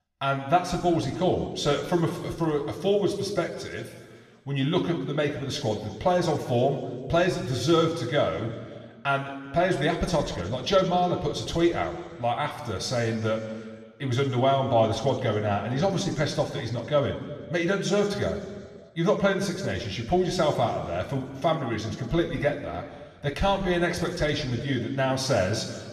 and that's a ballsy call. So, from a, from a forward's perspective, when you look at the makeup of the squad, the players on form, players that deserve to go, and players with the appetite to go, like Joe Marler puts a tweet out like after saying that he was underwhelmed by the squad going out, and he's obviously pissed off that he's not going. Mate, you don't deserve to go. You've not played in the Six Nations. you pulled yourself out of there for family reasons. Completely get that. There. there can't be an expectation with you that now says,